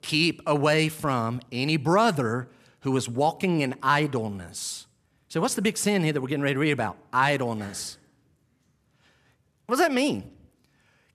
keep away from any brother who is walking in idleness so what's the big sin here that we're getting ready to read about idleness what does that mean